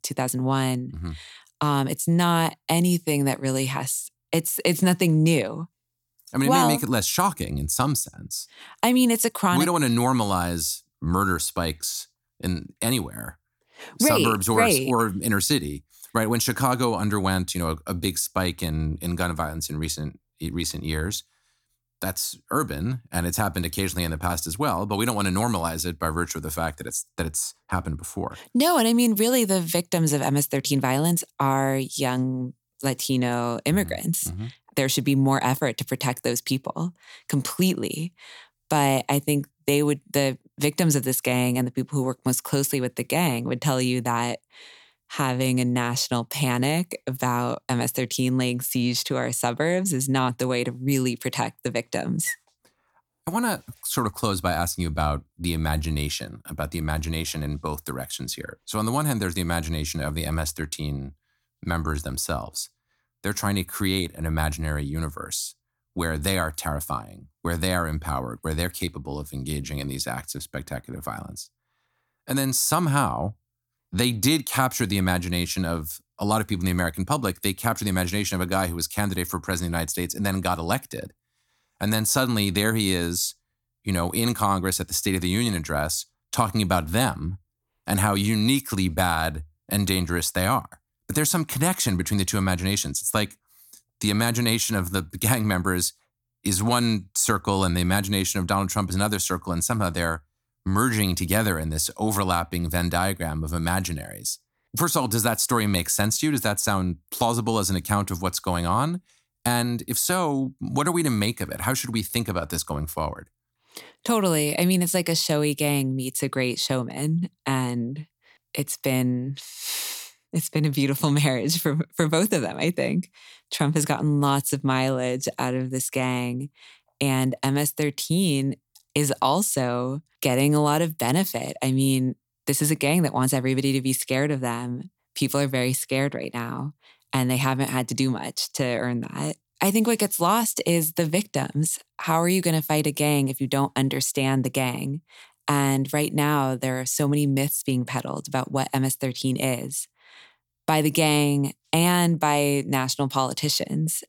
2001. Mm-hmm. Um, it's not anything that really has it's it's nothing new i mean it well, may make it less shocking in some sense i mean it's a crime chronic- we don't want to normalize murder spikes in anywhere right, suburbs or, right. or inner city right when chicago underwent you know a, a big spike in, in gun violence in recent recent years that's urban and it's happened occasionally in the past as well but we don't want to normalize it by virtue of the fact that it's that it's happened before no and i mean really the victims of ms13 violence are young latino immigrants mm-hmm. There should be more effort to protect those people completely. But I think they would, the victims of this gang and the people who work most closely with the gang would tell you that having a national panic about MS-13 laying siege to our suburbs is not the way to really protect the victims. I wanna sort of close by asking you about the imagination, about the imagination in both directions here. So, on the one hand, there's the imagination of the MS-13 members themselves they're trying to create an imaginary universe where they are terrifying where they are empowered where they're capable of engaging in these acts of spectacular violence and then somehow they did capture the imagination of a lot of people in the american public they captured the imagination of a guy who was candidate for president of the united states and then got elected and then suddenly there he is you know in congress at the state of the union address talking about them and how uniquely bad and dangerous they are there's some connection between the two imaginations. It's like the imagination of the gang members is one circle, and the imagination of Donald Trump is another circle, and somehow they're merging together in this overlapping Venn diagram of imaginaries. First of all, does that story make sense to you? Does that sound plausible as an account of what's going on? And if so, what are we to make of it? How should we think about this going forward? Totally. I mean, it's like a showy gang meets a great showman, and it's been. It's been a beautiful marriage for, for both of them, I think. Trump has gotten lots of mileage out of this gang. And MS-13 is also getting a lot of benefit. I mean, this is a gang that wants everybody to be scared of them. People are very scared right now, and they haven't had to do much to earn that. I think what gets lost is the victims. How are you going to fight a gang if you don't understand the gang? And right now, there are so many myths being peddled about what MS-13 is. By the gang and by national politicians.